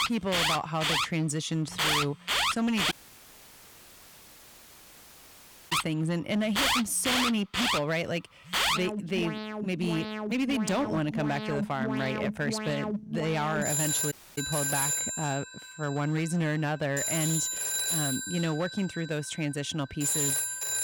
people about how they've transitioned through so many of these things, and, and I hear from so many people, right? Like they they maybe maybe they don't want to come back to the farm, right? At first, but they are eventually pulled back uh, for one reason or another, and um, you know, working through those transitional pieces